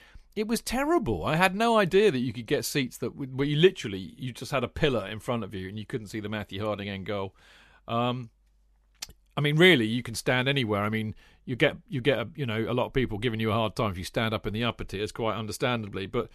it was terrible i had no idea that you could get seats that were well, you literally you just had a pillar in front of you and you couldn't see the matthew harding end goal um, i mean really you can stand anywhere i mean you get you get a, you know a lot of people giving you a hard time if you stand up in the upper tiers quite understandably but